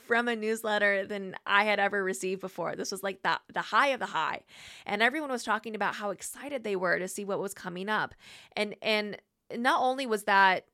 from a newsletter than I had ever received before. This was like the the high of the high. And everyone was talking about how excited they were to see what was coming up. And and not only was that,